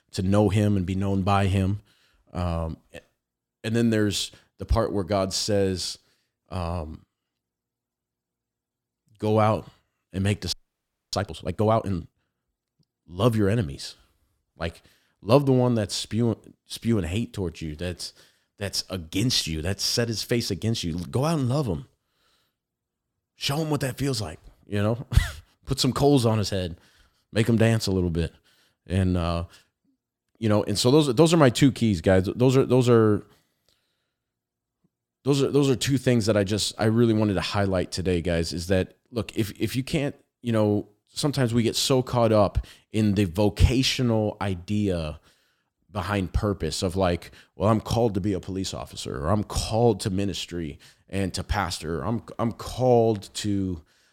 to know Him and be known by Him. Um, and then there's the part where God says, um, "Go out and make disciples. Like go out and love your enemies, like." Love the one that's spewing spewing hate towards you that's that's against you that's set his face against you go out and love him show him what that feels like you know, put some coals on his head, make him dance a little bit and uh you know and so those those are my two keys guys those are those are those are those are two things that i just i really wanted to highlight today guys is that look if if you can't you know Sometimes we get so caught up in the vocational idea behind purpose of like, well, I'm called to be a police officer, or I'm called to ministry and to pastor. Or I'm I'm called to